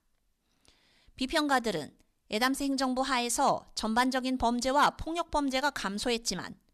비평가들은 애담스 행정부 하에서 전반적인 범죄와 폭력 범죄가 감소했지만